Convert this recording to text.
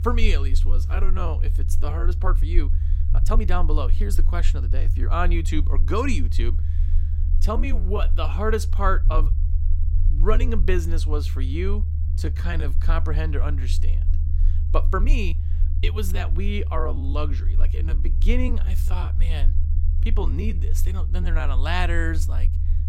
for me at least was i don't know if it's the hardest part for you uh, tell me down below here's the question of the day if you're on youtube or go to youtube tell me what the hardest part of running a business was for you to kind of comprehend or understand but for me it was that we are a luxury like in the beginning i thought man people need this they don't then they're not on ladders like